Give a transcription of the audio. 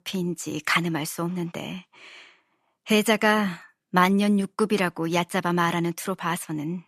가늠할 수 없는데, 해자가 만년 6급이라고 얕잡아 말하는 투로 봐서는